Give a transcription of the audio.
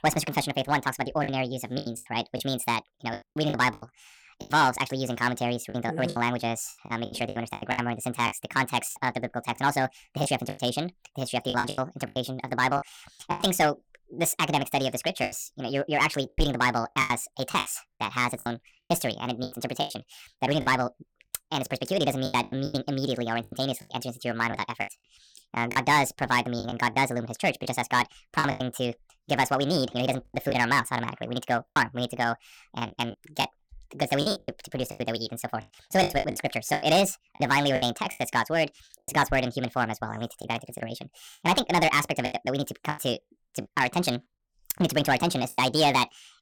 westminster confession of faith 1 talks about the ordinary use of means right which means that you know reading the bible involves actually using commentaries reading the mm-hmm. original languages uh, making sure that you understand the grammar and the syntax the context of the biblical text and also the history of interpretation, the history of theological interpretation of the Bible, and I think so. This academic study of the scriptures, you know, you're you're actually treating the Bible as a text that has its own history and it needs interpretation. That reading the Bible and its perspicuity doesn't mean that the meaning immediately or instantaneously enters into your mind without effort. Uh, God does provide the meaning, and God does illumine His church, but just as God promising to give us what we need. You know, he doesn't put the food in our mouths automatically. We need to go farm. We need to go and and get the goods that we need to to produce the food that we eat and so forth. So it is with, with the scripture. So it is a divinely ordained text. It's God's word, but it's God's word in human form as well. And we need to take that into consideration. And I think another aspect of it that, that we need to come to to our attention, we need to bring to our attention is the idea that